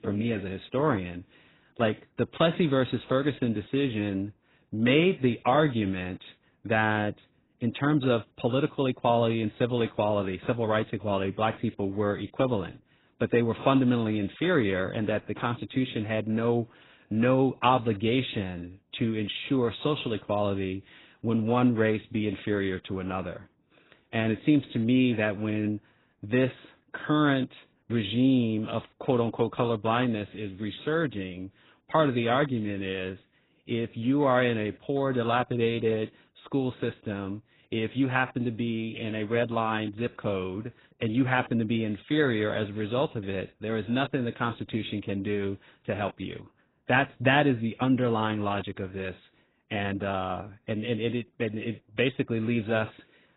for me as a historian like the Plessy versus Ferguson decision made the argument that. In terms of political equality and civil equality, civil rights equality, black people were equivalent, but they were fundamentally inferior, and in that the Constitution had no, no obligation to ensure social equality when one race be inferior to another. And it seems to me that when this current regime of quote unquote color blindness is resurging, part of the argument is, if you are in a poor dilapidated school system, if you happen to be in a red line zip code and you happen to be inferior as a result of it, there is nothing the Constitution can do to help you. That's, that is the underlying logic of this. and, uh, and, and, and, it, and it basically leaves us